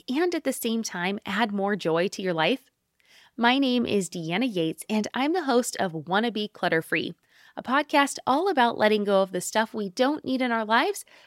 and at the same time, add more joy to your life? My name is Deanna Yates, and I'm the host of Wanna Be Clutter Free, a podcast all about letting go of the stuff we don't need in our lives